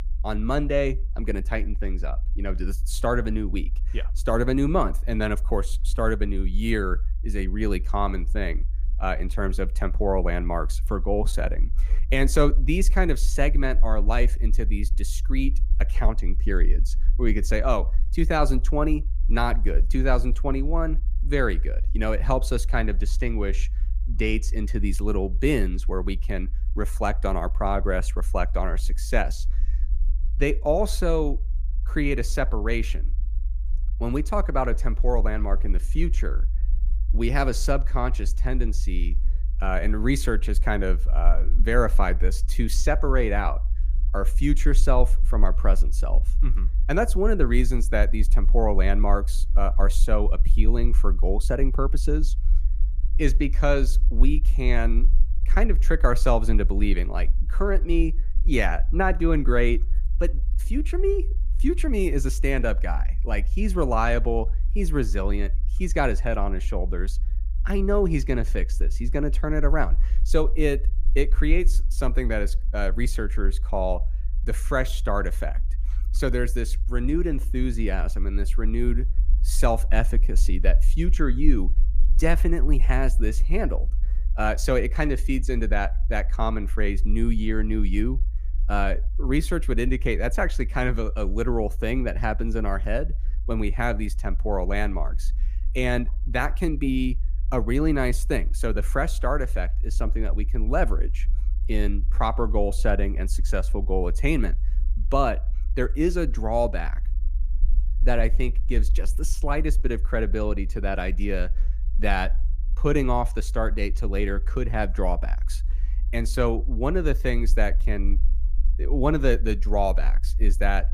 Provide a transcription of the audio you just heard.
on Monday I'm going to tighten things up. You know, to the start of a new week. Yeah. Start of a new month, and then of course start of a new year is a really common thing. Uh, in terms of temporal landmarks for goal setting. And so these kind of segment our life into these discrete accounting periods where we could say, oh, 2020, not good. 2021, very good. You know, it helps us kind of distinguish dates into these little bins where we can reflect on our progress, reflect on our success. They also create a separation. When we talk about a temporal landmark in the future, we have a subconscious tendency, uh, and research has kind of uh, verified this to separate out our future self from our present self. Mm-hmm. And that's one of the reasons that these temporal landmarks uh, are so appealing for goal setting purposes, is because we can kind of trick ourselves into believing, like, current me, yeah, not doing great, but future me, future me is a stand up guy. Like, he's reliable. He's resilient. He's got his head on his shoulders. I know he's going to fix this. He's going to turn it around. So it, it creates something that is, uh, researchers call the fresh start effect. So there's this renewed enthusiasm and this renewed self efficacy that future you definitely has this handled. Uh, so it kind of feeds into that, that common phrase, new year, new you. Uh, research would indicate that's actually kind of a, a literal thing that happens in our head when we have these temporal landmarks and that can be a really nice thing so the fresh start effect is something that we can leverage in proper goal setting and successful goal attainment but there is a drawback that i think gives just the slightest bit of credibility to that idea that putting off the start date to later could have drawbacks and so one of the things that can one of the the drawbacks is that